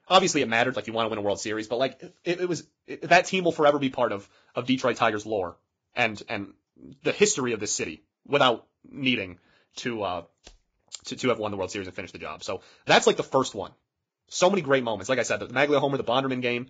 obviously it mattered like you want to win a World Series but like it, it was it, that team will forever be part of of Detroit Tigers lore and and the history of this city without needing to uh to, to have won the world series and finished the job. So that's like the first one. So many great moments. Like I said, the, the Maglia Homer, the Bonderman game,